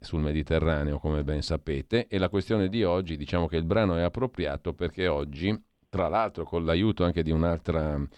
sul Mediterraneo, come ben sapete, e la questione di oggi, diciamo che il brano è appropriato perché oggi, tra l'altro con l'aiuto anche di un'altra